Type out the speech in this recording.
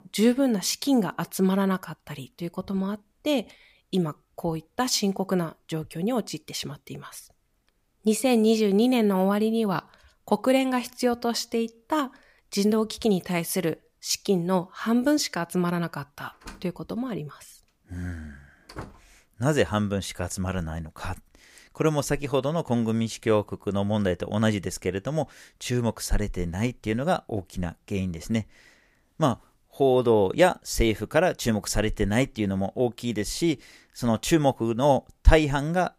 十分な資金が集まらなかったりということもあって今こういった深刻な状況に陥ってしまっています。2022年の終わりには国連が必要としていた人道危機に対する資金の半分しか集まらなかったということもありますなぜ半分しか集まらないのかこれも先ほどのコング民主共和国の問題と同じですけれども注目されてないっていななうのが大きな原因ですね、まあ、報道や政府から注目されてないっていうのも大きいですしその注目の大半が